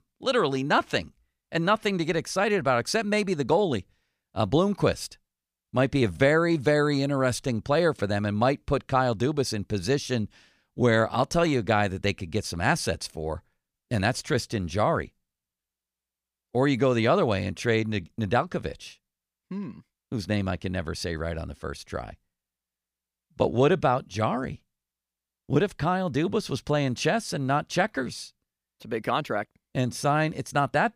literally nothing, and nothing to get excited about except maybe the goalie, uh, Bloomquist, might be a very very interesting player for them and might put Kyle Dubas in position where I'll tell you a guy that they could get some assets for, and that's Tristan Jari. Or you go the other way and trade Nedalkovich. Hmm whose name i can never say right on the first try but what about jari what if kyle dubas was playing chess and not checkers it's a big contract. and sign it's not that